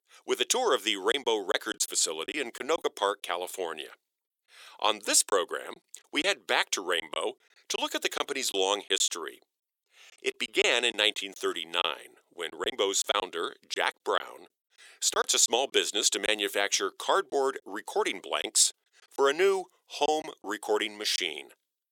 with a tour of the Rainbow Records facility in Canoga Park, California. On this program, we head back to Rainbow to look at the company's long history. It began in 1939 when Rainbow's founder, Jack Brown, starts a small business to manufacture cardboard recording blanks for a new home recording machine